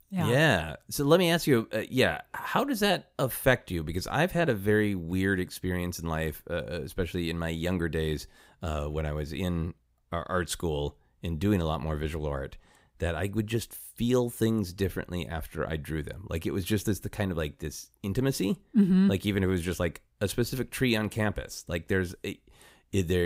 Yeah. yeah. So let me ask you uh, yeah, how does that affect you? Because I've had a very weird experience in life, uh, especially in my younger days uh, when I was in our art school and doing a lot more visual art, that I would just feel things differently after I drew them. Like it was just this the kind of like this intimacy. Mm-hmm. Like even if it was just like a specific tree on campus, like there's a, there